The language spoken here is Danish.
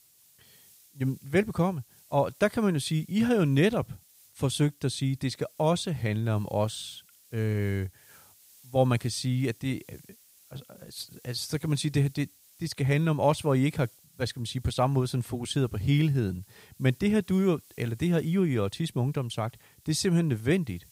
Jamen, velbekomme. Og der kan man jo sige, I har jo netop forsøgt at sige, det skal også handle om os, øh, hvor man kan sige, at det, altså, så altså, altså, kan man sige, det, det, det skal handle om os, hvor I ikke har, hvad skal man sige, på samme måde sådan fokuseret på helheden. Men det her du jo, eller det her I jo i Autisme Ungdom sagt, det er simpelthen nødvendigt,